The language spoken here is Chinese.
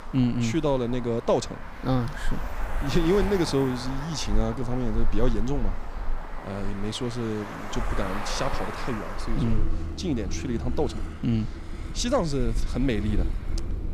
，嗯去到了那个道城，嗯，是，因为因为那个时候疫情啊，各方面都比较严重嘛，呃，没说是就不敢瞎跑的太远，所以说近一点去了一趟道城，嗯,嗯。嗯西藏是很美丽的